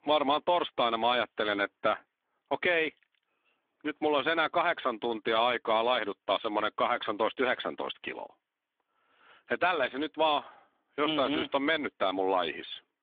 varmaan torstaina, mä ajattelen, että okei nyt mulla on enää kahdeksan tuntia aikaa laihduttaa semmoinen 18-19 kiloa. Ja tälleen se nyt vaan jostain mm-hmm. syystä on mennyt tää mun laihis.